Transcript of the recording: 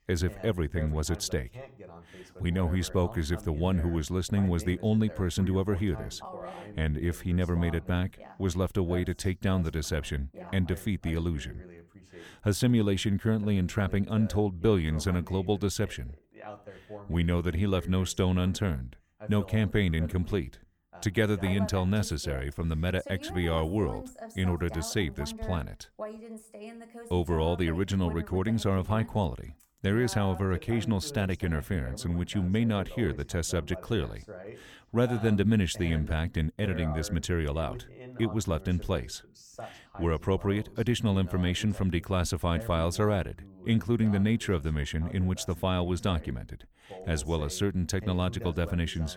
as if everything was at stake. We know he spoke as if the one who was listening was the only person to ever hear this, and if he never made it back, was left a way to take down the deception and defeat the illusion—a simulation currently entrapping untold billions in a global deception. We know that he left no stone unturned, no campaign incomplete, to gather the intel necessary from the Meta XVR world in order to save this planet. Overall, the original recordings are of high quality. There is, however, occasional static interference in which you may not hear the test subject clearly. Rather than diminish the impact in editing this material out, it was left in place. Where appropriate, additional information from declassified files are added, including the nature of the mission in which the file was documented, as well as certain technological definitions